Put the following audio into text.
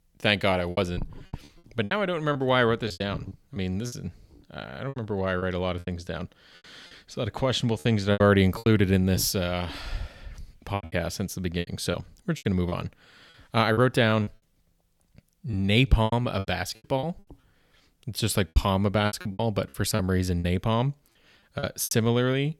thank God I wasn't. But now I don't remember why I wrote this down. I mean, this is, uh, I don't remember why I write a lot of things down. There's a lot of questionable things that I've already included in this uh, podcast since the beginning. So we're just going to move on. Uh, I wrote down Napalm a basketball. It's just like palm of basketball, but for some reason napalm. Uh, similarly,